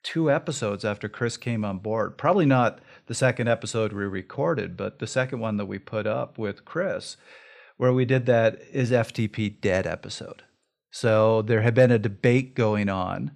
two episodes after Chris came on board, probably not the second episode we recorded, but the second one that we put up with Chris, where we did that is FTP Dead episode. so there had been a debate going on.